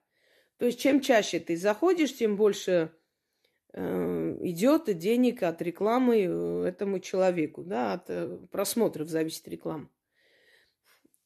То есть чем чаще ты заходишь, тем больше э- идет и денег от рекламы этому человеку, да, от просмотров зависит реклама.